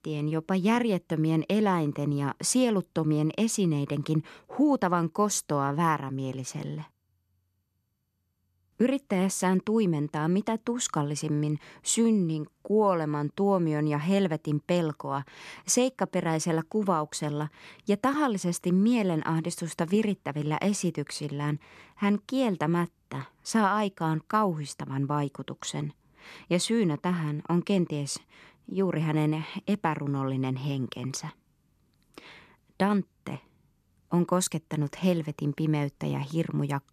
jopa järjettömien eläinten ja sieluttomien esineidenkin huutavan kostoa väärämieliselle. Yrittäessään tuimentaa mitä tuskallisimmin synnin, kuoleman, tuomion ja helvetin pelkoa seikkaperäisellä kuvauksella ja tahallisesti mielenahdistusta virittävillä esityksillään, hän kieltämättä saa aikaan kauhistavan vaikutuksen. Ja syynä tähän on kenties juuri hänen epärunollinen henkensä. Dante on koskettanut helvetin pimeyttä ja hirmuja